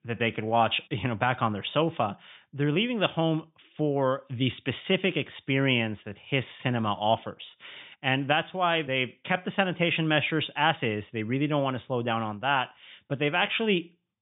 that they could watch, you know, back on their sofa. They're leaving the home for the specific experience that his cinema offers, and that's why they've kept the sanitation measures as is. They really don't want to slow down on that, but they've actually